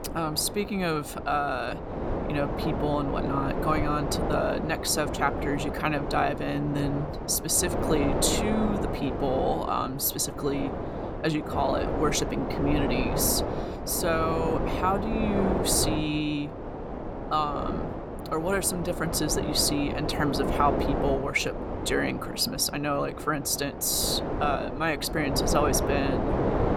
um speaking of uh you know, people and whatnot. Going on to the next sub chapters, you kind of dive in then specifically to the people, um, specifically, as you call it, worshiping communities. So, how do you see, um, or what are some differences that you see in terms of how people worship during Christmas? I know, like for instance, uh, my experience has always been